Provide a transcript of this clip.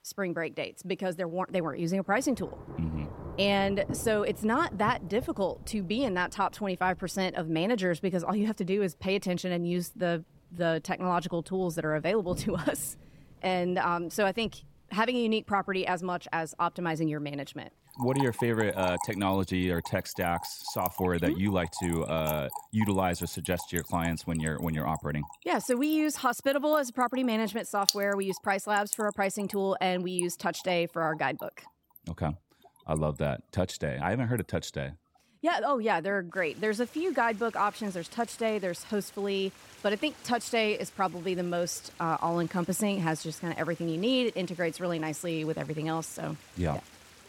spring break dates because there weren't. They weren't using a pricing tool, mm-hmm. and so it's not that difficult to be in that top twenty-five percent of managers because all you have to do is pay attention and use the. The technological tools that are available to us, and um, so I think having a unique property as much as optimizing your management. What are your favorite uh, technology or tech stacks, software that mm-hmm. you like to uh, utilize or suggest to your clients when you're when you're operating? Yeah, so we use Hospitable as a property management software. We use Price Labs for our pricing tool, and we use Touch Day for our guidebook. Okay, I love that Touch Day. I haven't heard of Touch Day. Yeah, oh, yeah, they're great. There's a few guidebook options. There's Touch Day, there's Hostfully, but I think Touch Day is probably the most uh, all encompassing. has just kind of everything you need, it integrates really nicely with everything else. So, yeah. yeah.